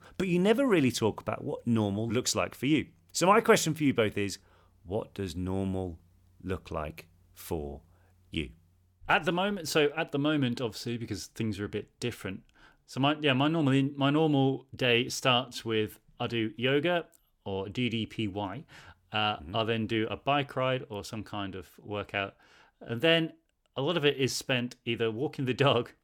but you never really talk about what normal looks like for you. So my question for you both is, what does normal look like for you? At the moment. So at the moment, obviously, because things are a bit different. So my yeah, my normal my normal day starts with I do yoga or DDPY." I uh, will mm-hmm. then do a bike ride or some kind of workout, and then a lot of it is spent either walking the dog